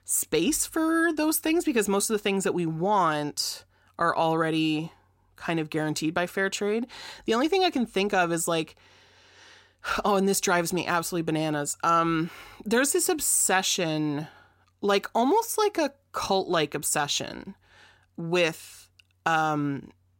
space for those things because most of the things that we want are already kind of guaranteed by fair trade the only thing i can think of is like oh and this drives me absolutely bananas um there's this obsession like almost like a cult like obsession with um